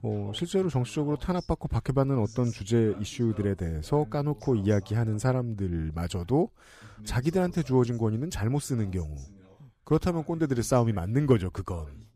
어, 실제로 정치적으로 탄압받고 박해받는 어떤 주제 이슈들에 대해서 까놓고 이야기하는 사람들마저도 자기들한테 주어진 권위는 잘못 쓰는 경우. 그렇다면 꼰대들의 싸움이 맞는 거죠, 그건.